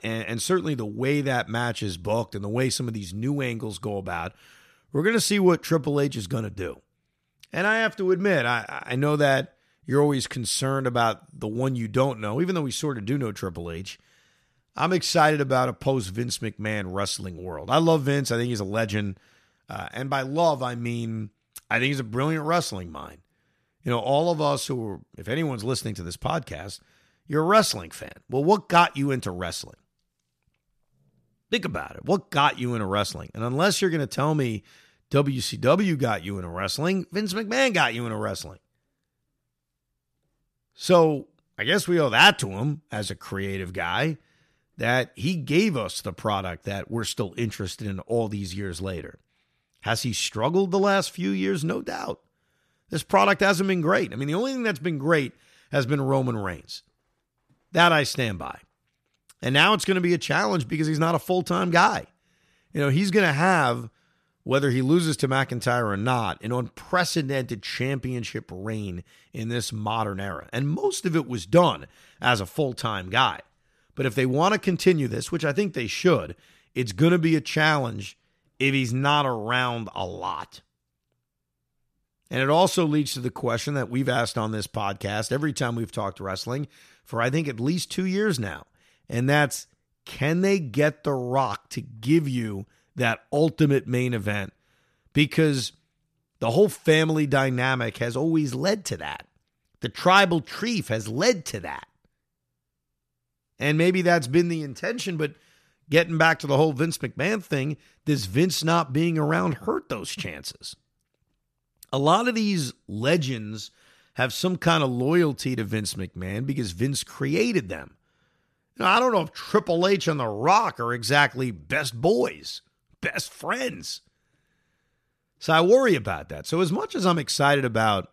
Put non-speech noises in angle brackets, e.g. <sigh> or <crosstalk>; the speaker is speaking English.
and, and certainly the way that match is booked and the way some of these new angles go about, we're going to see what Triple H is going to do. And I have to admit, I, I know that you're always concerned about the one you don't know, even though we sort of do know Triple H. I'm excited about a post Vince McMahon wrestling world. I love Vince. I think he's a legend. Uh, and by love, I mean, I think he's a brilliant wrestling mind. You know, all of us who are, if anyone's listening to this podcast, you're a wrestling fan. Well, what got you into wrestling? Think about it. What got you into wrestling? And unless you're going to tell me WCW got you into wrestling, Vince McMahon got you into wrestling. So I guess we owe that to him as a creative guy. That he gave us the product that we're still interested in all these years later. Has he struggled the last few years? No doubt. This product hasn't been great. I mean, the only thing that's been great has been Roman Reigns. That I stand by. And now it's going to be a challenge because he's not a full time guy. You know, he's going to have, whether he loses to McIntyre or not, an unprecedented championship reign in this modern era. And most of it was done as a full time guy. But if they want to continue this, which I think they should, it's going to be a challenge if he's not around a lot. And it also leads to the question that we've asked on this podcast every time we've talked wrestling for, I think, at least two years now. And that's can they get The Rock to give you that ultimate main event? Because the whole family dynamic has always led to that. The tribal trief has led to that. And maybe that's been the intention, but getting back to the whole Vince McMahon thing, does Vince not being around hurt those chances? <laughs> A lot of these legends have some kind of loyalty to Vince McMahon because Vince created them. Now, I don't know if Triple H and The Rock are exactly best boys, best friends. So I worry about that. So as much as I'm excited about